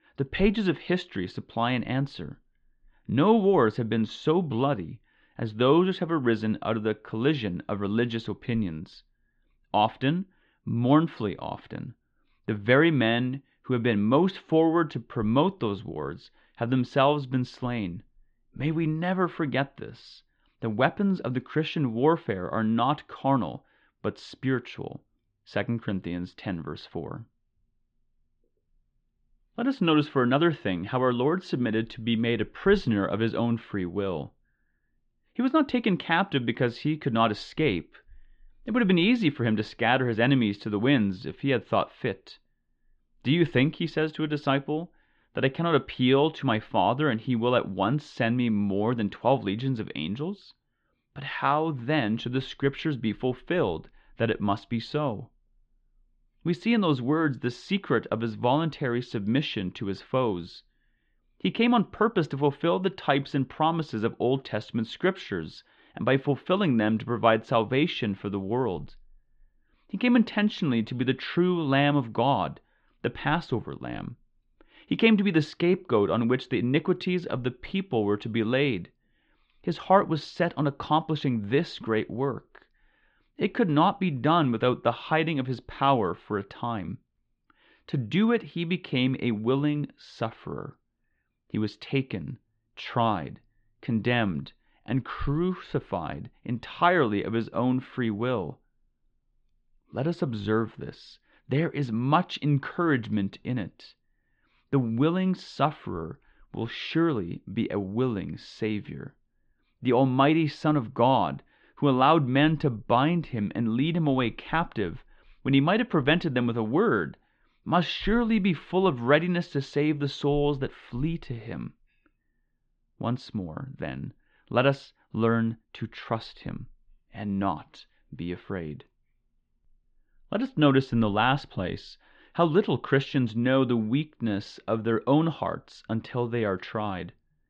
The pages of history supply an answer. No wars have been so bloody as those which have arisen out of the collision of religious opinions. Often, mournfully often, the very men who have been most forward to promote those wars have themselves been slain. May we never forget this. The weapons of the Christian warfare are not carnal, but spiritual. 2 Corinthians 10, verse 4. Let us notice for another thing how our Lord submitted to be made a prisoner of his own free will. He was not taken captive because he could not escape. It would have been easy for him to scatter his enemies to the winds if he had thought fit. Do you think, he says to a disciple, that I cannot appeal to my Father and he will at once send me more than twelve legions of angels? But how then should the Scriptures be fulfilled that it must be so? We see in those words the secret of his voluntary submission to his foes. He came on purpose to fulfill the types and promises of Old Testament scriptures, and by fulfilling them to provide salvation for the world. He came intentionally to be the true Lamb of God, the Passover Lamb. He came to be the scapegoat on which the iniquities of the people were to be laid. His heart was set on accomplishing this great work. It could not be done without the hiding of his power for a time. To do it, he became a willing sufferer. He was taken, tried, condemned, and crucified entirely of his own free will. Let us observe this. There is much encouragement in it. The willing sufferer will surely be a willing Saviour. The Almighty Son of God. Who allowed men to bind him and lead him away captive when he might have prevented them with a word, must surely be full of readiness to save the souls that flee to him once more. Then let us learn to trust him and not be afraid. Let us notice in the last place how little Christians know the weakness of their own hearts until they are tried.